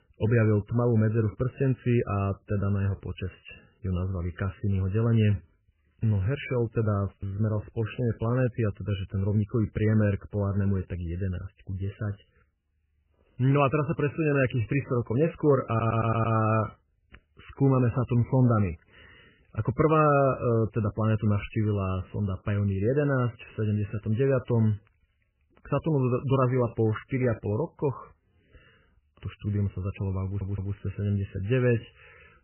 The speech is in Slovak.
objavil tmavú medzeru v prstenci a teda na jeho počesť ju nazvali Cassiniho delenie. No Herschel teda zmeral spoštenie planéty a teda, že ten rovníkový priemer k polárnemu je tak 11 ku 10. No a teraz sa presunieme akých 300 rokov neskôr a skúmame Saturn sondami. Ako prvá teda planetu navštívila sonda Pioneer 11 v 79. K Saturnu dorazila po 4,5 rokoch, to štúdium sa začalo v auguste 79.